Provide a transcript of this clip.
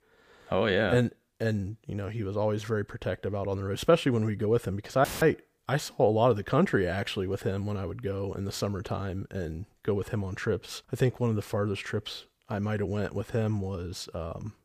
oh yeah and and you know he was always very protective out on the road especially when we go with him because i i saw a lot of the country actually with him when i would go in the summertime and go with him on trips i think one of the farthest trips i might have went with him was um